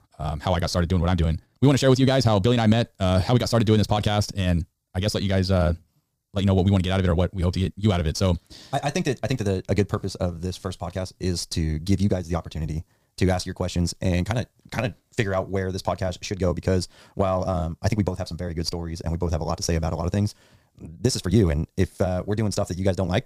how I got started doing what I'm doing. We want to share with you guys how Billy and I met, uh how we got started doing this podcast and I guess let you guys uh let you know what we want to get out of it or what we hope to get you out of it. So I, I think that I think that the a good purpose of this first podcast is to give you guys the opportunity to ask your questions and kind of kind of Figure out where this podcast should go because while um, I think we both have some very good stories and we both have a lot to say about a lot of things, this is for you. And if uh, we're doing stuff that you guys don't